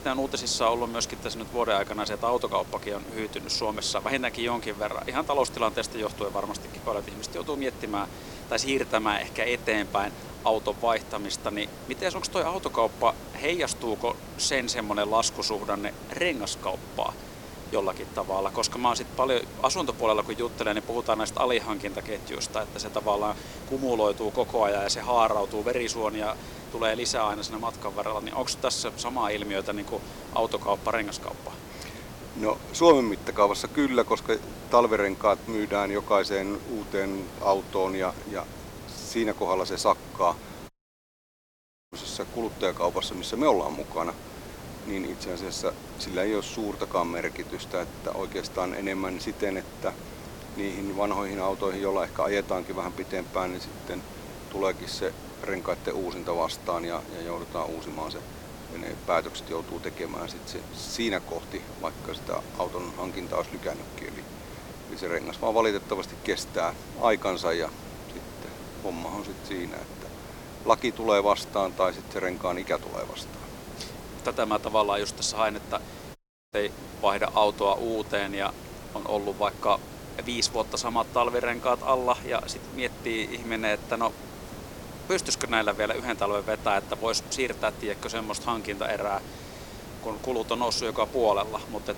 on uutisissa ollut myöskin tässä nyt vuoden aikana se, että autokauppakin on hyytynyt Suomessa vähintäänkin jonkin verran. Ihan taloustilanteesta johtuen varmastikin paljon, että ihmiset joutuu miettimään tai siirtämään ehkä eteenpäin auton vaihtamista, niin miten onko tuo autokauppa, heijastuuko sen semmoinen laskusuhdanne rengaskauppaa? jollakin tavalla, koska mä oon sit paljon, asuntopuolella kun juttelen, niin puhutaan näistä alihankintaketjuista, että se tavallaan kumuloituu koko ajan ja se haarautuu verisuon ja tulee lisää aina siinä matkan varrella, niin onko tässä samaa ilmiötä niin kuin autokauppa, rengaskauppa? No Suomen mittakaavassa kyllä, koska talverenkaat myydään jokaiseen uuteen autoon ja, ja siinä kohdalla se sakkaa, tämmöisessä kuluttajakaupassa, missä me ollaan mukana, niin itse asiassa... Sillä ei ole suurtakaan merkitystä, että oikeastaan enemmän siten, että niihin vanhoihin autoihin, joilla ehkä ajetaankin vähän pitempään, niin sitten tuleekin se renkaiden uusinta vastaan ja, ja joudutaan uusimaan se. Ja ne päätökset joutuu tekemään sitten siinä kohti, vaikka sitä auton hankinta olisi lykännytkin. Eli, eli se rengas vaan valitettavasti kestää aikansa ja sitten homma on sitten siinä, että laki tulee vastaan tai sitten se renkaan ikä tulee vastaan. Tätä mä tavallaan just tässä hain, että ei vaihda autoa uuteen ja on ollut vaikka viisi vuotta samat talvirenkaat alla ja sitten miettii ihminen, että no pystyisikö näillä vielä yhden talven vetää, että voisi siirtää tiekkö semmoista erää kun kulut on noussut joka puolella, mutta